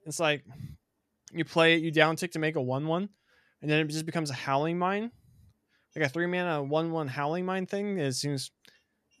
it's like, you play, it, you down tick to make a 1-1, and then it just becomes a howling mine. Like, a 3-mana 1-1 howling mine thing it seems